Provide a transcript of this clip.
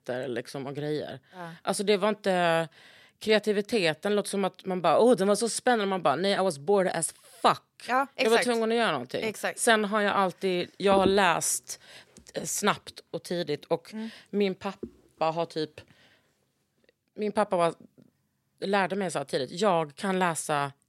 liksom och grejer. Ja. Alltså det var inte... Kreativiteten låter som att man bara, oh, den var så spännande. Man bara... Nej, I was bored as fuck. Ja, jag var tvungen att göra någonting. Exact. Sen har jag alltid... Jag har läst snabbt och tidigt. Och mm. Min pappa har typ... Min pappa bara, lärde mig så här tidigt. Jag kan läsa